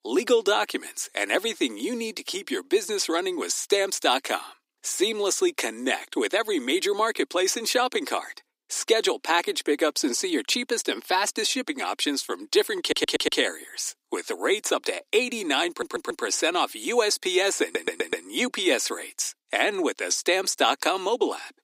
legal documents, and everything you need to keep your business running with Stamps.com seamlessly connect with every major marketplace and shopping cart. Schedule package pickups and see your cheapest and fastest shipping options from different carriers. With rates up to 89% off USPS and UPS rates. And with the Stamps.com mobile app,